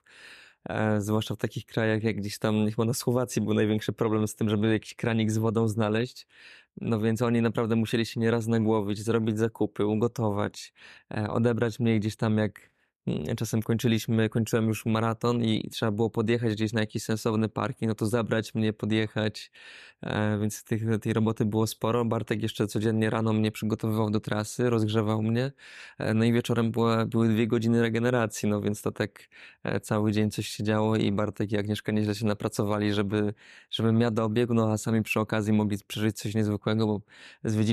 zwłaszcza w takich krajach jak gdzieś tam chyba na Słowacji był największy problem z tym, żeby jakiś kranik z wodą znaleźć. No więc oni naprawdę musieli się nieraz nagłowić, zrobić zakupy, ugotować, odebrać mnie gdzieś tam jak Czasem kończyliśmy, kończyłem już maraton, i trzeba było podjechać gdzieś na jakiś sensowny parking. No to zabrać mnie, podjechać, więc tej, tej roboty było sporo. Bartek jeszcze codziennie rano mnie przygotowywał do trasy, rozgrzewał mnie. No i wieczorem była, były dwie godziny regeneracji. No więc to tak cały dzień coś się działo i Bartek i Agnieszka nieźle się napracowali, żeby, żeby do obiegu. No a sami przy okazji mogli przeżyć coś niezwykłego, bo